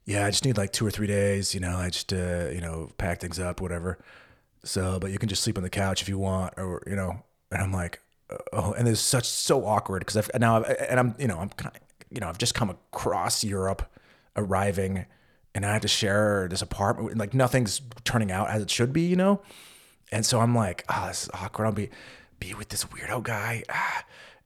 Yeah, I just need like two or three days, you know. I just, uh, you know, pack things up, whatever. So, but you can just sleep on the couch if you want, or you know. And I'm like, oh, and it's such so awkward because now, I've, and I'm, you know, I'm kind of, you know, I've just come across Europe, arriving, and I have to share this apartment. And like nothing's turning out as it should be, you know. And so I'm like, ah, oh, this is awkward. I'll be be with this weirdo guy. Ah.